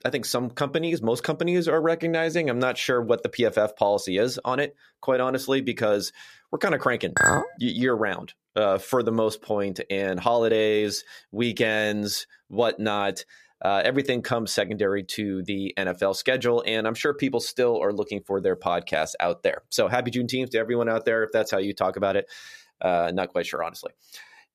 I think some companies, most companies are recognizing. I'm not sure what the PFF policy is on it, quite honestly, because we're kind of cranking year round uh, for the most point. And holidays, weekends, whatnot, uh, everything comes secondary to the NFL schedule. And I'm sure people still are looking for their podcasts out there. So happy June teams to everyone out there if that's how you talk about it. Uh, not quite sure, honestly.